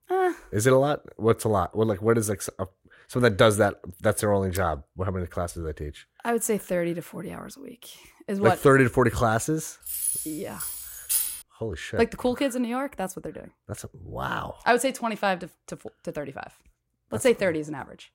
is it a lot? What's a lot? Well, like what is like a, someone that does that—that's their only job? Well, how many classes do they teach? I would say thirty to forty hours a week is like what. Thirty to forty classes. Yeah. Holy shit. like the cool kids in new york that's what they're doing that's a, wow i would say 25 to, to, to 35 let's that's say 30 my, is an average